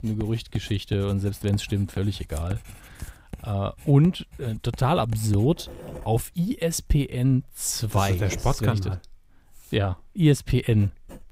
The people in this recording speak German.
Gerüchtgeschichte und selbst wenn es stimmt, völlig egal. Äh, und äh, total absurd, auf ESPN 2 der sportkarte ja, ESPN